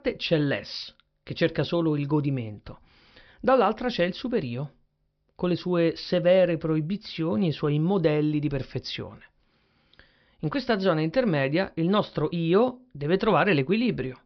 c'è l'ess, che cerca solo il godimento, dall'altra c'è il superiore con le sue severe proibizioni e i suoi modelli di perfezione. In questa zona intermedia il nostro io deve trovare l'equilibrio.